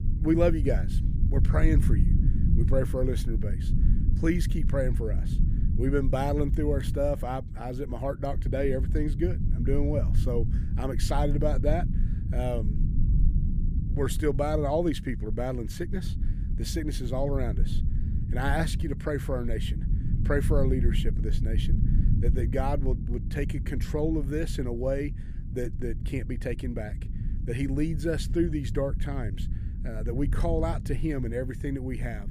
we love you guys. We're praying for you. We pray for our listener base. Please keep praying for us. We've been battling through our stuff. I, I was at my heart doc today. Everything's good. I'm doing well. So I'm excited about that. Um, we're still battling. All these people are battling sickness. The sickness is all around us. And I ask you to pray for our nation, pray for our leadership of this nation, that, that God will, would take a control of this in a way that, that can't be taken back, that He leads us through these dark times, uh, that we call out to Him in everything that we